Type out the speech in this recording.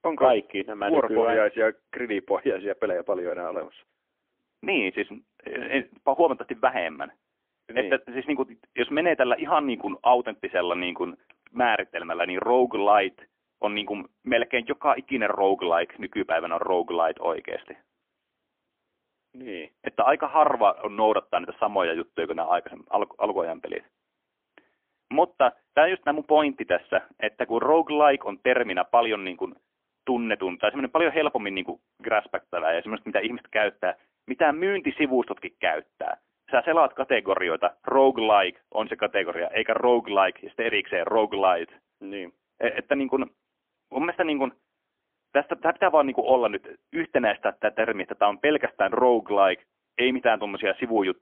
on kaikki nämä vuoropohjaisia, nykyään. gridipohjaisia pelejä paljon enää olemassa? Niin, siis huomattavasti vähemmän. Niin. Että, siis, niin kuin, jos menee tällä ihan niin kuin autenttisella niin kuin määritelmällä, niin roguelite on niin kuin, melkein joka ikinen roguelike nykypäivänä on roguelite oikeasti. Niin. Että aika harva on noudattaa näitä samoja juttuja kuin nämä aikaisemmin alkuajan pelit. Mutta tämä on just tämä mun pointti tässä, että kun roguelike on terminä paljon niin kuin, tunnetun, tai paljon helpommin niin kuin, ja semmoista, mitä ihmiset käyttää, mitä myyntisivustotkin käyttää sä selaat kategorioita, roguelike on se kategoria, eikä roguelike ja sitten erikseen roguelite. Niin. Että niin kun, mun niin kun, tästä tämä pitää vaan niin olla nyt yhtenäistä tämä termi, että tämä on pelkästään roguelike, ei mitään tuommoisia